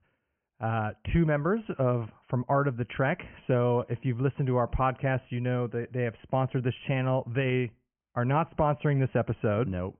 two members of, from Art of the Trek. So if you've listened to our podcast, you know that they have sponsored this channel. They are not sponsoring this episode. Nope.